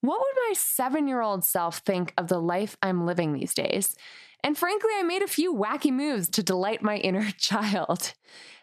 what would my seven year old self think of the life I'm living these days? And frankly, I made a few wacky moves to delight my inner child.